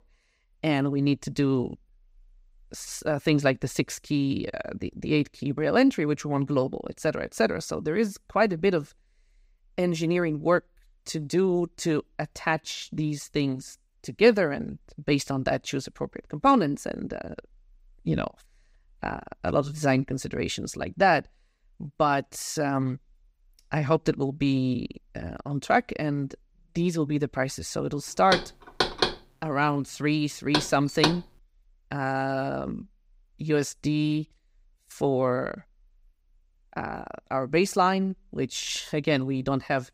And we need to do uh, things like the six key, uh, the the eight key braille entry, which we want global, etc., cetera, etc. Cetera. So there is quite a bit of engineering work to do to attach these things together, and based on that, choose appropriate components, and uh, you know, uh, a lot of design considerations like that. But um i hope that we'll be uh, on track and these will be the prices so it'll start around 3-3 three, three something um, usd for uh, our baseline which again we don't have